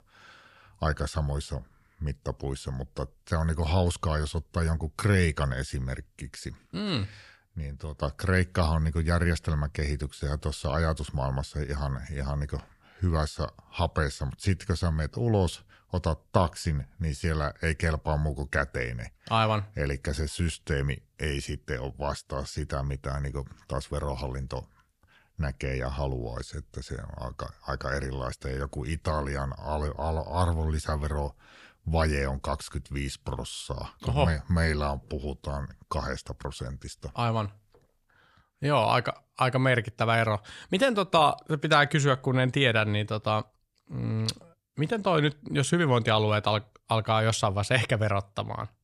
aika samoissa mittapuissa, mutta se on niin hauskaa, jos ottaa jonkun Kreikan esimerkiksi. Mm. Niin tuota, Kreikkahan on niin järjestelmän ja tuossa ajatusmaailmassa ihan, ihan niin hyvässä hapeessa, mutta sitten kun sä menet ulos, otat taksin, niin siellä ei kelpaa muu kuin käteinen. Aivan. Eli se systeemi ei sitten ole vastaa sitä, mitä niin taas verohallinto näkee ja haluaisi, että se on aika, aika erilaista. Ja joku Italian al- al- arvonlisävero vaje on 25 prosenttia, Me, meillä on, puhutaan kahdesta prosentista. Aivan. Joo, aika, aika merkittävä ero. Miten tota, se pitää kysyä, kun en tiedä, niin tota, mm, miten toi nyt, jos hyvinvointialueet al, alkaa jossain vaiheessa ehkä verottamaan?